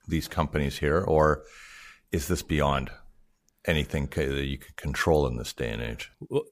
these companies here or is this beyond Anything that you could control in this day and age? There,